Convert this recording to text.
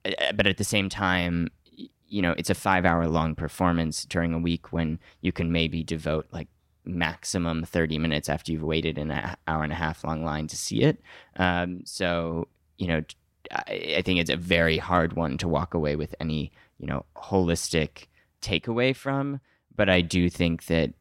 but at the same time, you know, it's a five hour long performance during a week when you can maybe devote like maximum 30 minutes after you've waited in an hour and a half long line to see it. Um, so, you know, I think it's a very hard one to walk away with any, you know, holistic takeaway from. But I do think that,